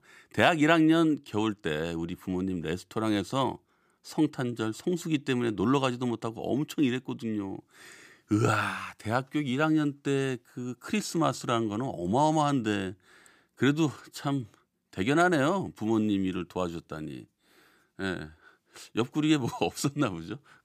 대학 1학년 겨울 때 우리 부모님 레스토랑에서 성탄절, 성수기 때문에 놀러 가지도 못하고 엄청 일했거든요 으아, 대학교 1학년 때그 크리스마스라는 거는 어마어마한데, 그래도 참, 대견하네요. 부모님이을 도와주셨다니. 예. 네. 옆구리에 뭐가 없었나 보죠.